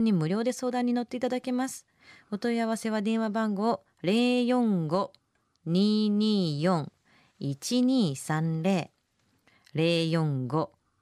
に無料で相談に乗っていただけます。お問い合わせは電話番号045-224-1230045-224-1230 045-224-1230